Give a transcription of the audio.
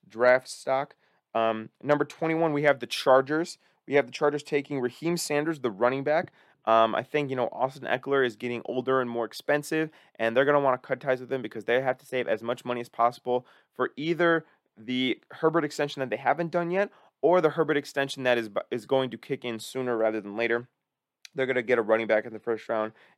draft stock. Um, number twenty-one, we have the Chargers. We have the Chargers taking Raheem Sanders, the running back. Um, I think you know Austin Eckler is getting older and more expensive, and they're going to want to cut ties with him because they have to save as much money as possible for either the Herbert extension that they haven't done yet, or the Herbert extension that is is going to kick in sooner rather than later. They're going to get a running back in the first round